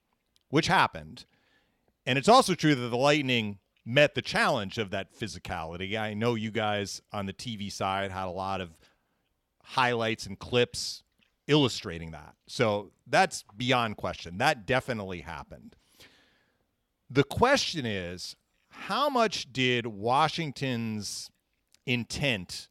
which happened. And it's also true that the Lightning met the challenge of that physicality. I know you guys on the TV side had a lot of highlights and clips. Illustrating that. So that's beyond question. That definitely happened. The question is how much did Washington's intent